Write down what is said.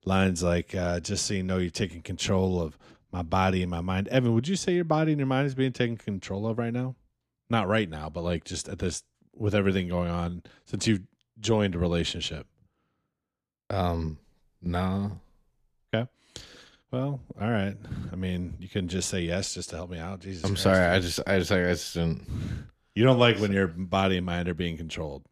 Lines like, uh, just so you know, you're taking control of my body and my mind. Evan, would you say your body and your mind is being taken control of right now? Not right now, but like just at this with everything going on since you joined a relationship, um. No, okay. Well, all right. I mean, you can just say yes just to help me out. Jesus, I'm Christ. sorry. I just, I just, I just didn't. You don't like when your body and mind are being controlled.